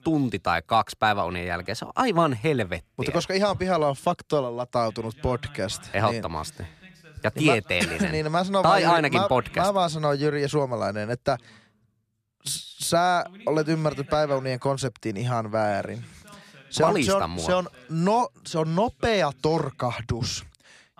tunti tai kaksi päiväunia jälkeen, se on aivan helvetti. Mutta koska ihan pihalla on faktoilla latautunut podcast. Ehdottomasti. Ja tieteellinen. Tai ainakin podcast. Mä vaan sanon Jyri ja Suomalainen, että sä olet ymmärtänyt päiväunien konseptin ihan väärin. Se on, se, on, se, on no, se on nopea torkahdus,